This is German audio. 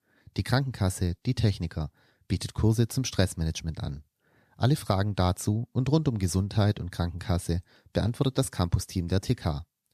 Die Krankenkasse, die Techniker, bietet Kurse zum Stressmanagement an. Alle Fragen dazu und rund um Gesundheit und Krankenkasse beantwortet das Campus-Team der TK.